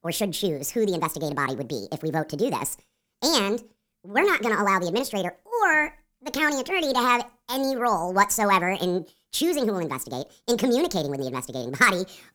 or should choose who the investigative body would be if we vote to do this and we're not going to allow the administrator or the county attorney to have any role whatsoever in choosing who will investigate in communicating with the investigating body